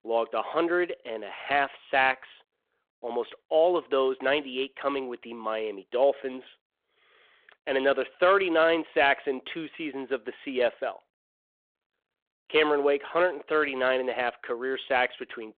logged 100 and a half sacks, almost all of those 98 coming with the Miami Dolphins and another 39 sacks in two seasons of the CFL. Cameron Wake, 139 and a half career sacks between